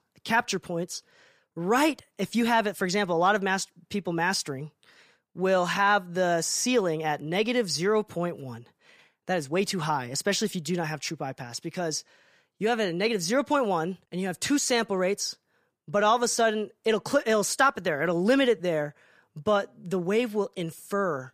capture points right if you have it for example a lot of mas- people mastering will have the ceiling at negative 0.1 that is way too high especially if you do not have true bypass because you have a negative 0.1 and you have two sample rates but all of a sudden it'll cl- it'll stop it there it'll limit it there but the wave will infer